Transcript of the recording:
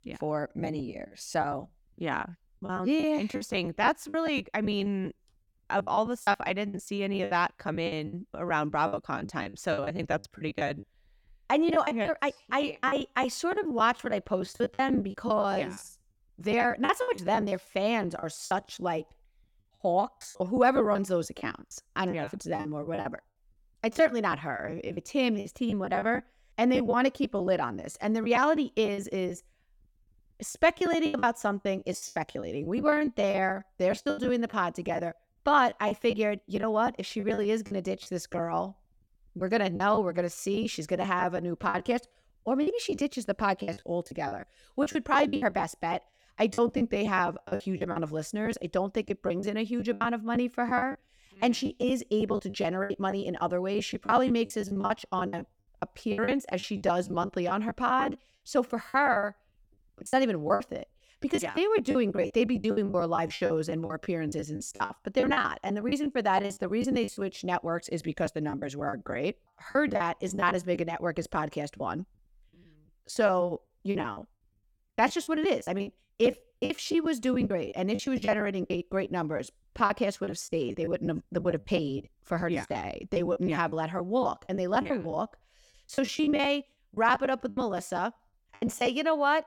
yeah. for many years. So, yeah. Well, yeah. interesting. That's really I mean, of all the stuff, I didn't see any of that come in around BravoCon time. So, I think that's pretty good. And you know, I yes. I, I I I sort of watch what I post with them because yeah. they're not so much them, their fans are such like Hawks or whoever runs those accounts. I don't know yeah. if it's them or whatever. It's certainly not her. If it's him, his team, whatever. And they want to keep a lid on this. And the reality is, is speculating about something is speculating. We weren't there. They're still doing the pod together. But I figured, you know what? If she really is gonna ditch this girl, we're gonna know, we're gonna see, she's gonna have a new podcast. Or maybe she ditches the podcast altogether, which would probably be her best bet. I don't think they have a huge amount of listeners. I don't think it brings in a huge amount of money for her, mm. and she is able to generate money in other ways. She probably makes as much on a appearance as she does monthly on her pod. So for her, it's not even worth it. Because yeah. if they were doing great, they'd be doing more live shows and more appearances and stuff. But they're not. And the reason for that is the reason they switched networks is because the numbers weren't great. Her dad is not as big a network as Podcast One, mm. so you know that's just what it is. I mean. If if she was doing great and if she was generating great numbers, podcasts would have stayed. They wouldn't have. They would have paid for her yeah. to stay. They wouldn't yeah. have let her walk, and they let yeah. her walk. So she may wrap it up with Melissa and say, you know what,